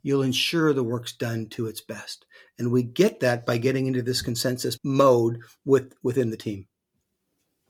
you'll ensure the work's done to its best and we get that by getting into this consensus mode with within the team.